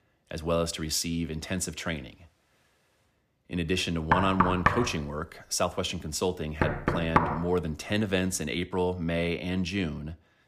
as well as to receive intensive training. In addition to one on one coaching work, Southwestern Consulting had planned more than 10 events in April, May, and June,